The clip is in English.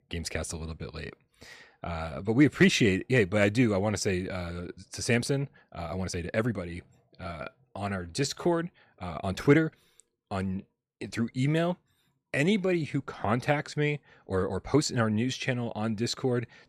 Gamescast a little bit late. Uh, but we appreciate. Yeah, but I do. I want to say uh, to Samson. Uh, I want to say to everybody uh, on our Discord, uh, on Twitter, on through email. Anybody who contacts me or, or posts in our news channel on Discord